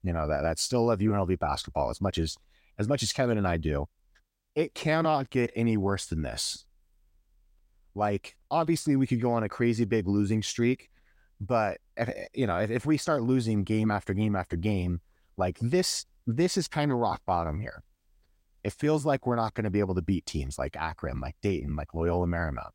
you know, that that still love UNLV basketball as much as as much as Kevin and I do, it cannot get any worse than this. Like, obviously, we could go on a crazy big losing streak, but. If, you know, if we start losing game after game after game like this, this is kind of rock bottom here. It feels like we're not going to be able to beat teams like Akron, like Dayton, like Loyola Marymount.